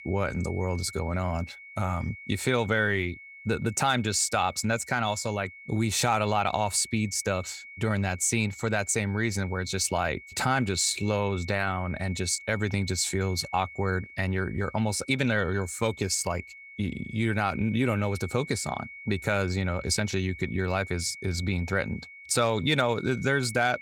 what in the world is going on? Um, you feel very the the time just stops and that's kind of also like we shot a lot of off speed stuff during that scene for that same reason where it's just like time just slows down and just everything just feels awkward and you're you're almost even your focused, like you're not you don't know what to focus on because you know essentially you could your life is is being threatened so you know th- there's that